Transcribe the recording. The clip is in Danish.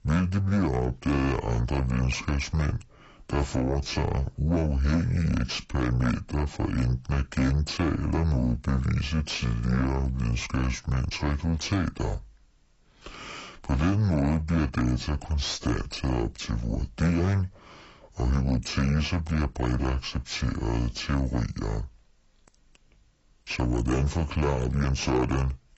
vil det blive opdaget af andre videnskabsmænd, der foretager uafhængige eksperimenter for enten at gentage eller modbevise tidligere videnskabsmænds resultater. På den måde bliver data konstant taget op til vurdering, og hypoteser bliver bredt accepterede teorier. Så hvordan forklarer vi en sådan